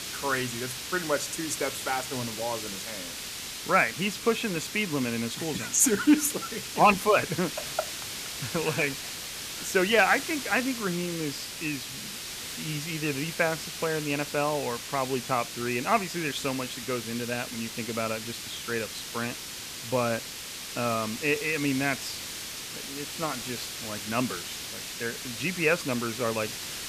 crazy. That's pretty much two steps faster when the ball is in his hands. Right, he's pushing the speed limit in his school zone. Seriously, on foot. like, so yeah, I think I think Raheem is is he's either the fastest player in the NFL or probably top three. And obviously, there's so much that goes into that when you think about it, just a straight up sprint. But um, it, it, I mean, that's it's not just like numbers. Like their GPS numbers are like